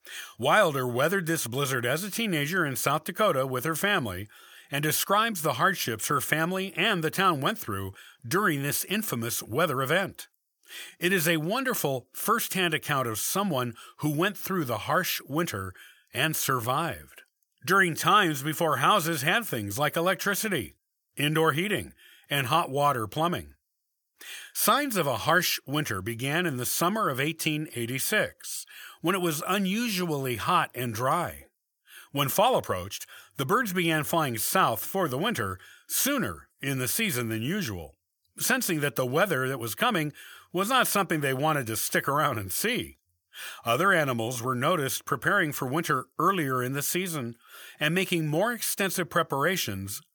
Wilder weathered this blizzard as a teenager in South Dakota with her family and describes the hardships her family and the town went through during this infamous weather event. It is a wonderful first hand account of someone who went through the harsh winter and survived during times before houses had things like electricity, indoor heating, and hot water plumbing. Signs of a harsh winter began in the summer of 1886 when it was unusually hot and dry. When fall approached, the birds began flying south for the winter sooner in the season than usual. Sensing that the weather that was coming was not something they wanted to stick around and see. Other animals were noticed preparing for winter earlier in the season and making more extensive preparations